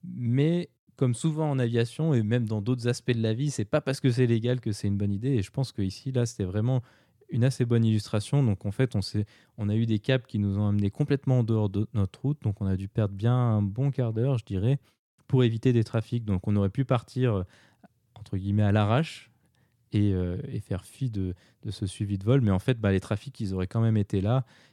Mais comme souvent en aviation et même dans d'autres aspects de la vie c'est pas parce que c'est légal que c'est une bonne idée et je pense qu'ici là c'était vraiment une assez bonne illustration donc en fait on s'est, on a eu des caps qui nous ont amenés complètement en dehors de notre route donc on a dû perdre bien un bon quart d'heure je dirais pour éviter des trafics donc on aurait pu partir entre guillemets à l'arrache et, euh, et faire fi de, de ce suivi de vol mais en fait bah, les trafics ils auraient quand même été là